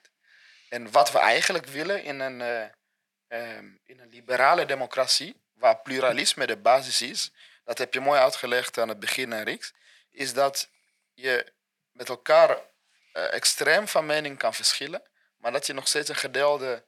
En wat we eigenlijk willen in een... Uh, Um, in een liberale democratie, waar pluralisme de basis is, dat heb je mooi uitgelegd aan het begin, Riks: is dat je met elkaar uh, extreem van mening kan verschillen, maar dat je nog steeds een gedeelde